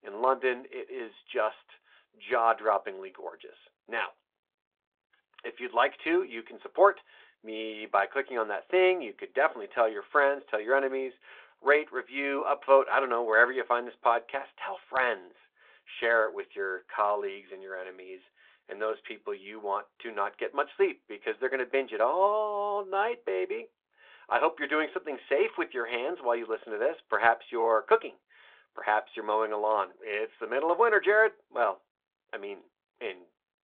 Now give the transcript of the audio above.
in London. It is just jaw-droppingly gorgeous. Now, if you'd like to, you can support. Me by clicking on that thing, you could definitely tell your friends, tell your enemies, rate, review, upvote. I don't know wherever you find this podcast, tell friends, share it with your colleagues and your enemies and those people you want to not get much sleep because they're going to binge it all night, baby. I hope you're doing something safe with your hands while you listen to this. Perhaps you're cooking, perhaps you're mowing a lawn. It's the middle of winter, Jared. Well, I mean, in